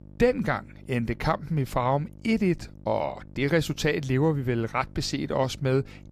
Dengang endte kampen i farve med farven 1-1, og det resultat lever vi vel ret beset også med